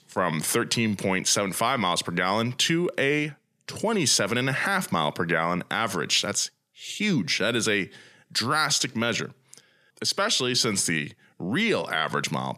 from 13.75 miles per gallon to a 27.5 mile per gallon average that's huge that is a drastic measure especially since the real average mile